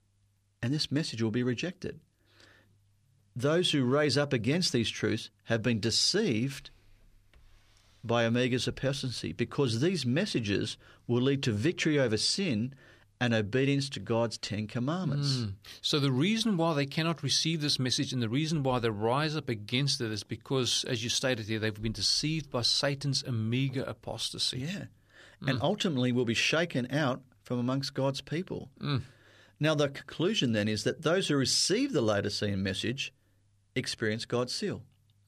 and this message will be rejected. Those who raise up against these truths have been deceived by Omega's Apostasy because these messages will lead to victory over sin. And obedience to God's Ten Commandments mm. So the reason why they cannot receive this message And the reason why they rise up against it Is because as you stated here They've been deceived by Satan's Amiga apostasy yeah. mm. And ultimately will be shaken out From amongst God's people mm. Now the conclusion then is that Those who receive the Laodicean message Experience God's seal